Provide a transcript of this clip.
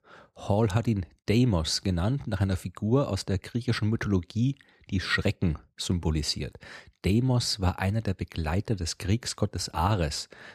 Hall hat ihn Deimos genannt, nach einer Figur aus der griechischen Mythologie, die Schrecken symbolisiert. Deimos war einer der Begleiter des Kriegsgottes Ares,